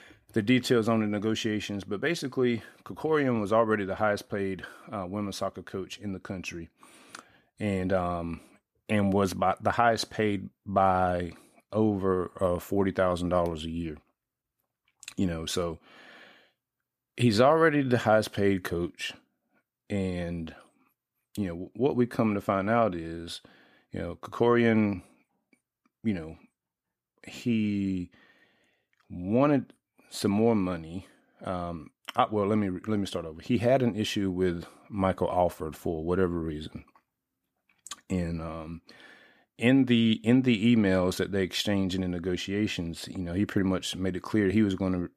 the details on the negotiations. But basically, Kokorian was already the highest paid uh, women's soccer coach in the country, and um, and was by the highest paid by over uh, forty thousand dollars a year. You know, so he's already the highest paid coach and you know w- what we come to find out is you know Kakorian, you know he wanted some more money um I, well let me let me start over he had an issue with michael alford for whatever reason and um in the in the emails that they exchanged in the negotiations, you know, he pretty much made it clear he was going to